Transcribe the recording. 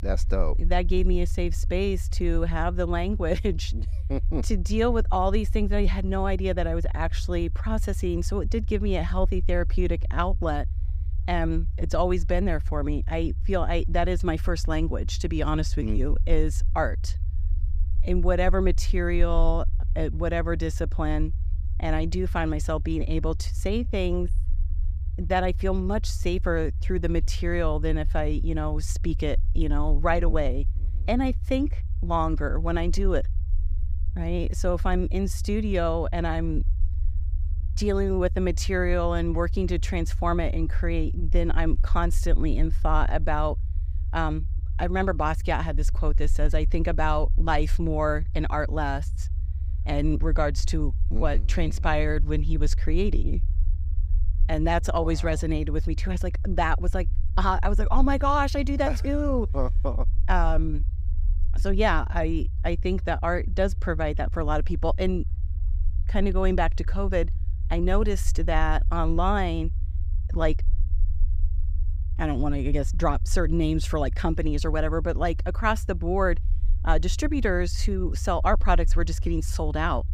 that that gave me a safe space to have the language to deal with all these things that I had no idea that I was actually processing. So it did give me a healthy therapeutic outlet, and it's always been there for me. I feel I that is my first language, to be honest with mm. you, is art in whatever material, whatever discipline, and I do find myself being able to say things. That I feel much safer through the material than if I, you know, speak it, you know, right away. Mm-hmm. And I think longer when I do it, right? So if I'm in studio and I'm dealing with the material and working to transform it and create, then I'm constantly in thought about. Um, I remember Basquiat had this quote that says, I think about life more and art less, in regards to mm-hmm. what transpired when he was creating. And that's always wow. resonated with me too. I was like, that was like, uh-huh. I was like, oh my gosh, I do that too. um, so, yeah, I I think that art does provide that for a lot of people. And kind of going back to COVID, I noticed that online, like, I don't want to, I guess, drop certain names for like companies or whatever, but like across the board, uh, distributors who sell art products were just getting sold out.